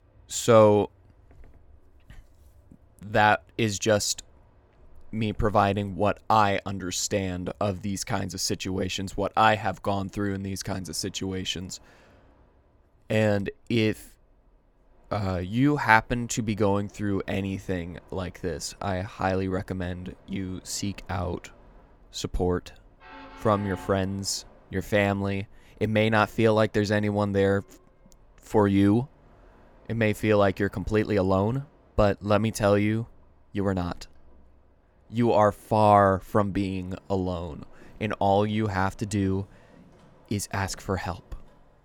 so that is just. Me providing what I understand of these kinds of situations, what I have gone through in these kinds of situations. And if uh, you happen to be going through anything like this, I highly recommend you seek out support from your friends, your family. It may not feel like there's anyone there for you, it may feel like you're completely alone, but let me tell you, you are not you are far from being alone and all you have to do is ask for help